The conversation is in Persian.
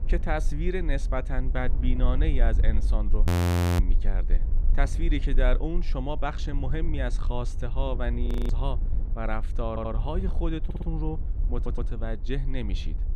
که تصویر نسبتاً بدبینانه ای از انسان رو ترسیم می کرده. تصویری که در اون شما بخش مهمی از خواسته ها و نیازها و رفتارهای خودتون رو متوجه نمیشید